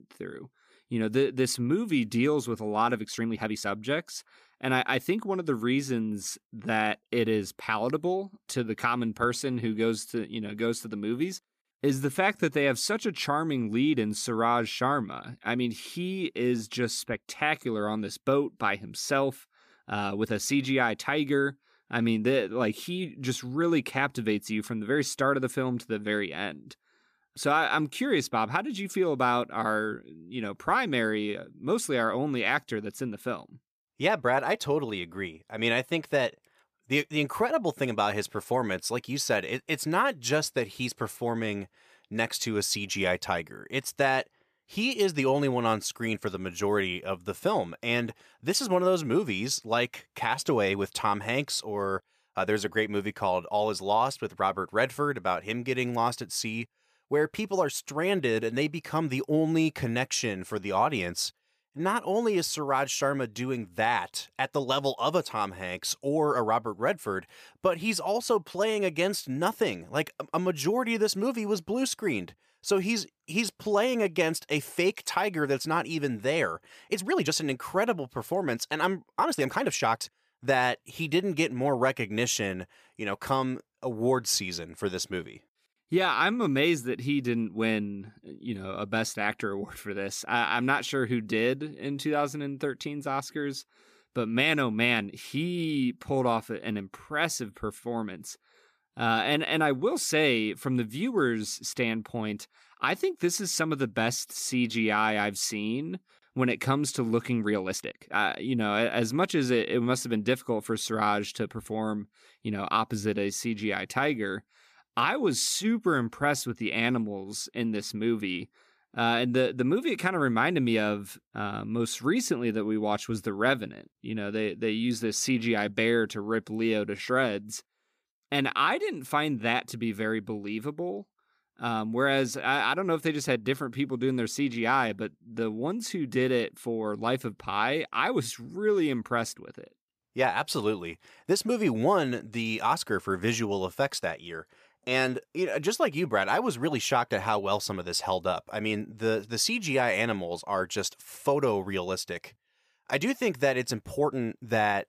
through. You know, the, this movie deals with a lot of extremely heavy subjects. And I, I think one of the reasons that it is palatable to the common person who goes to you know goes to the movies is the fact that they have such a charming lead in Suraj Sharma. I mean, he is just spectacular on this boat by himself uh, with a CGI tiger. I mean, they, like he just really captivates you from the very start of the film to the very end. So I, I'm curious, Bob, how did you feel about our, you know, primary, mostly our only actor that's in the film? Yeah, Brad, I totally agree. I mean, I think that the the incredible thing about his performance, like you said, it, it's not just that he's performing next to a CGI tiger; it's that. He is the only one on screen for the majority of the film. And this is one of those movies like Castaway with Tom Hanks, or uh, there's a great movie called All Is Lost with Robert Redford about him getting lost at sea, where people are stranded and they become the only connection for the audience. Not only is Suraj Sharma doing that at the level of a Tom Hanks or a Robert Redford, but he's also playing against nothing. Like a majority of this movie was blue screened. So he's he's playing against a fake tiger that's not even there. It's really just an incredible performance. And I'm honestly I'm kind of shocked that he didn't get more recognition, you know, come award season for this movie yeah i'm amazed that he didn't win you know a best actor award for this I, i'm not sure who did in 2013's oscars but man oh man he pulled off an impressive performance uh, and and i will say from the viewers standpoint i think this is some of the best cgi i've seen when it comes to looking realistic uh, you know as much as it it must have been difficult for siraj to perform you know opposite a cgi tiger I was super impressed with the animals in this movie, uh, and the the movie it kind of reminded me of uh, most recently that we watched was The Revenant. You know, they they use this CGI bear to rip Leo to shreds, and I didn't find that to be very believable. Um, whereas I, I don't know if they just had different people doing their CGI, but the ones who did it for Life of Pi, I was really impressed with it. Yeah, absolutely. This movie won the Oscar for visual effects that year. And you know just like you Brad I was really shocked at how well some of this held up. I mean the the CGI animals are just photorealistic. I do think that it's important that